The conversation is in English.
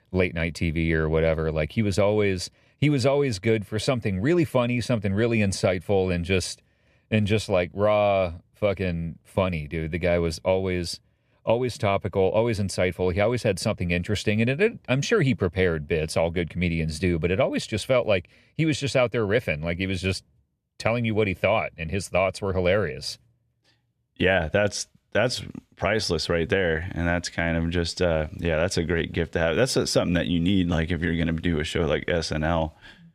late night tv or whatever like he was always he was always good for something really funny something really insightful and just and just like raw fucking funny dude the guy was always always topical, always insightful. He always had something interesting in it, it. I'm sure he prepared bits, all good comedians do, but it always just felt like he was just out there riffing, like he was just telling you what he thought and his thoughts were hilarious. Yeah, that's that's priceless right there. And that's kind of just uh yeah, that's a great gift to have. That's something that you need like if you're going to do a show like SNL.